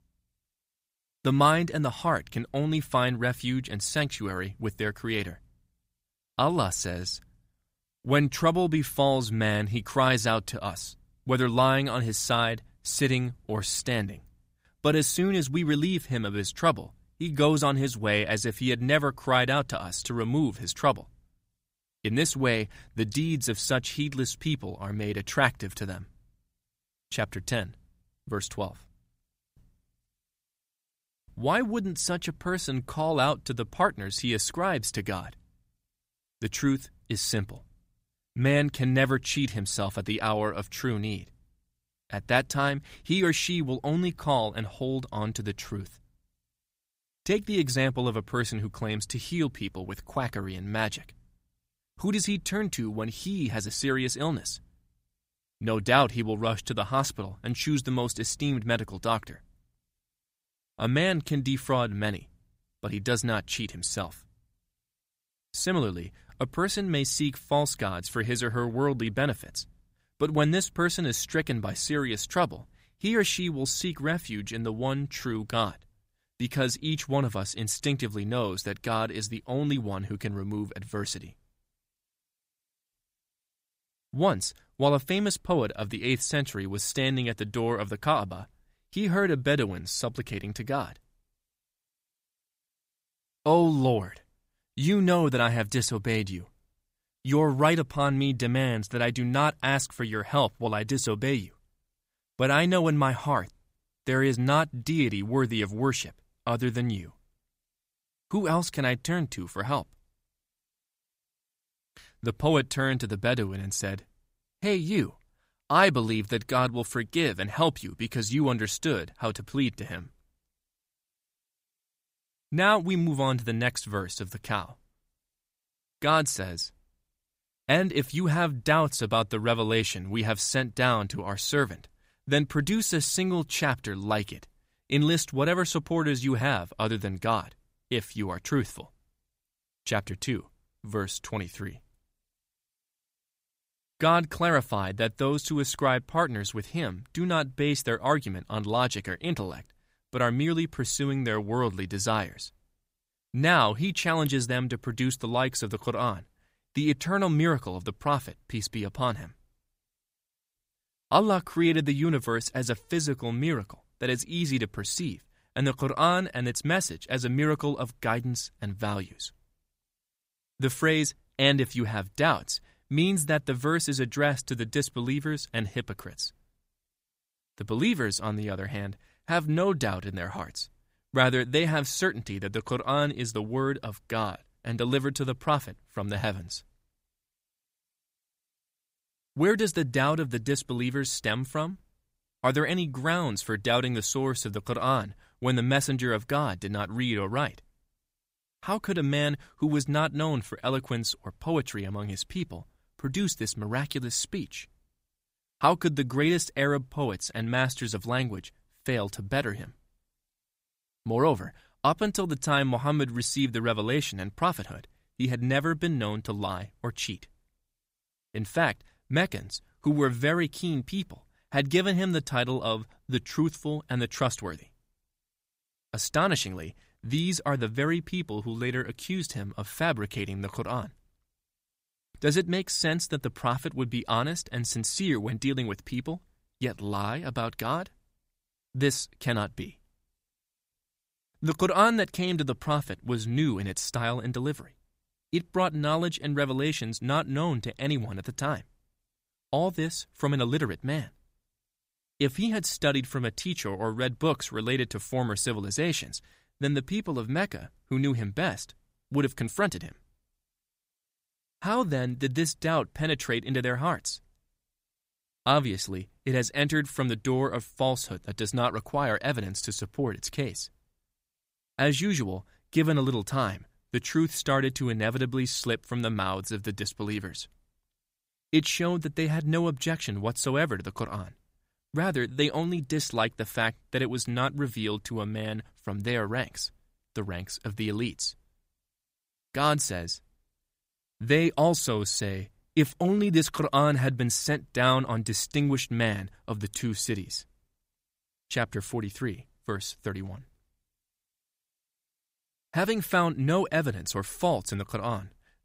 The mind and the heart can only find refuge and sanctuary with their Creator. Allah says, When trouble befalls man, he cries out to us, whether lying on his side, sitting, or standing. But as soon as we relieve him of his trouble, he goes on his way as if he had never cried out to us to remove his trouble. In this way, the deeds of such heedless people are made attractive to them. Chapter 10, Verse 12. Why wouldn't such a person call out to the partners he ascribes to God? The truth is simple. Man can never cheat himself at the hour of true need. At that time, he or she will only call and hold on to the truth. Take the example of a person who claims to heal people with quackery and magic. Who does he turn to when he has a serious illness? No doubt he will rush to the hospital and choose the most esteemed medical doctor. A man can defraud many, but he does not cheat himself. Similarly, a person may seek false gods for his or her worldly benefits, but when this person is stricken by serious trouble, he or she will seek refuge in the one true God, because each one of us instinctively knows that God is the only one who can remove adversity. Once, while a famous poet of the 8th century was standing at the door of the Kaaba, he heard a Bedouin supplicating to God O Lord! You know that I have disobeyed you. Your right upon me demands that I do not ask for your help while I disobey you. But I know in my heart there is not deity worthy of worship other than you. Who else can I turn to for help? The poet turned to the Bedouin and said, Hey you, I believe that God will forgive and help you because you understood how to plead to Him. Now we move on to the next verse of the cow. God says, And if you have doubts about the revelation we have sent down to our servant, then produce a single chapter like it. Enlist whatever supporters you have other than God, if you are truthful. Chapter 2, verse 23. God clarified that those who ascribe partners with him do not base their argument on logic or intellect but are merely pursuing their worldly desires now he challenges them to produce the likes of the quran the eternal miracle of the prophet peace be upon him allah created the universe as a physical miracle that is easy to perceive and the quran and its message as a miracle of guidance and values the phrase and if you have doubts means that the verse is addressed to the disbelievers and hypocrites the believers on the other hand have no doubt in their hearts. Rather, they have certainty that the Quran is the word of God and delivered to the Prophet from the heavens. Where does the doubt of the disbelievers stem from? Are there any grounds for doubting the source of the Quran when the Messenger of God did not read or write? How could a man who was not known for eloquence or poetry among his people produce this miraculous speech? How could the greatest Arab poets and masters of language? Fail to better him. Moreover, up until the time Muhammad received the revelation and prophethood, he had never been known to lie or cheat. In fact, Meccans, who were very keen people, had given him the title of the truthful and the trustworthy. Astonishingly, these are the very people who later accused him of fabricating the Quran. Does it make sense that the Prophet would be honest and sincere when dealing with people, yet lie about God? This cannot be. The Quran that came to the Prophet was new in its style and delivery. It brought knowledge and revelations not known to anyone at the time. All this from an illiterate man. If he had studied from a teacher or read books related to former civilizations, then the people of Mecca, who knew him best, would have confronted him. How then did this doubt penetrate into their hearts? Obviously, it has entered from the door of falsehood that does not require evidence to support its case. As usual, given a little time, the truth started to inevitably slip from the mouths of the disbelievers. It showed that they had no objection whatsoever to the Quran. Rather, they only disliked the fact that it was not revealed to a man from their ranks, the ranks of the elites. God says, They also say, if only this Quran had been sent down on distinguished man of the two cities. Chapter 43, verse 31. Having found no evidence or faults in the Quran,